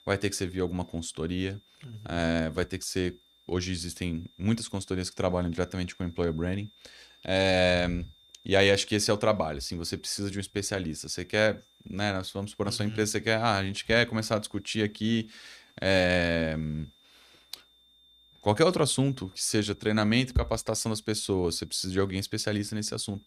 vai ter que servir alguma consultoria. Uhum. É, vai ter que ser. Hoje existem muitas consultorias que trabalham diretamente com Employer Branding. É... E aí acho que esse é o trabalho, assim, você precisa de um especialista. Você quer, né, nós vamos por na sua uhum. empresa, você quer, ah, a gente quer começar a discutir aqui é... qualquer outro assunto, que seja treinamento e capacitação das pessoas. Você precisa de alguém especialista nesse assunto